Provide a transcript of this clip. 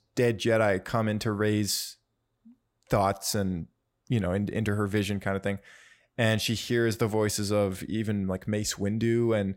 dead Jedi come in to raise thoughts and you know in, into her vision kind of thing, and she hears the voices of even like Mace Windu and